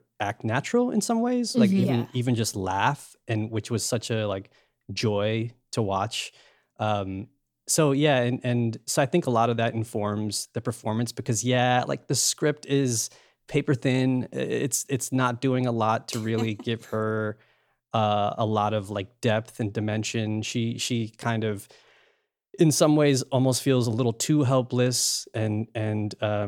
act natural in some ways like mm-hmm. even, yeah. even just laugh and which was such a like joy to watch um, so yeah and, and so i think a lot of that informs the performance because yeah like the script is paper thin it's it's not doing a lot to really give her Uh, a lot of like depth and dimension. She, she kind of in some ways almost feels a little too helpless. And, and,